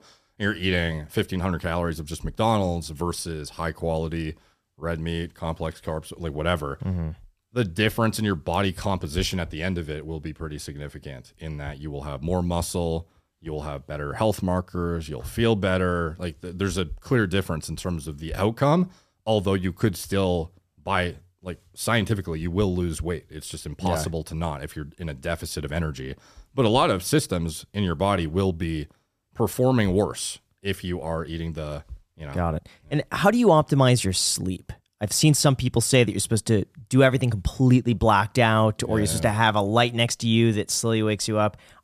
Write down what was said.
you're eating 1500 calories of just McDonald's versus high quality. Red meat, complex carbs, like whatever, mm-hmm. the difference in your body composition at the end of it will be pretty significant in that you will have more muscle, you will have better health markers, you'll feel better. Like th- there's a clear difference in terms of the outcome, although you could still buy, like scientifically, you will lose weight. It's just impossible yeah. to not if you're in a deficit of energy. But a lot of systems in your body will be performing worse if you are eating the you know, Got it. Yeah. And how do you optimize your sleep? I've seen some people say that you're supposed to do everything completely blacked out or yeah, yeah, you're supposed yeah. to have a light next to you that slowly wakes you up.